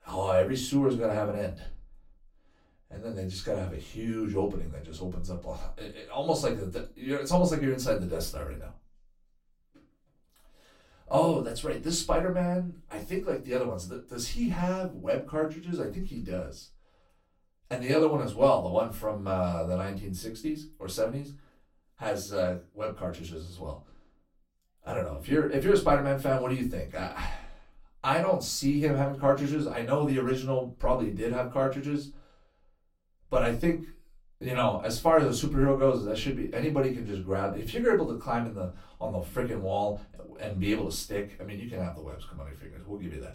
Oh, every sewer's got to have an end, and then they just got to have a huge opening that just opens up. All, it, it, almost like a, the, you're, it's almost like you're inside the Death Star right now. Oh, that's right. This Spider-Man, I think, like the other ones, th- does he have web cartridges? I think he does, and the other one as well, the one from uh, the 1960s or 70s, has uh, web cartridges as well. I don't know if you're if you're a Spider-Man fan. What do you think? I, I don't see him having cartridges. I know the original probably did have cartridges, but I think you know as far as a superhero goes, that should be anybody can just grab. If you're able to climb in the on the freaking wall and be able to stick, I mean, you can have the webs come on your fingers. We'll give you that